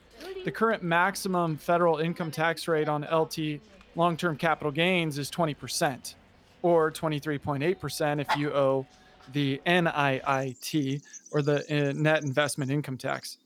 The current maximum federal income tax rate on LT long term capital gains is 20% or 23.8% if you owe. The NIIT or the uh, Net Investment Income Tax.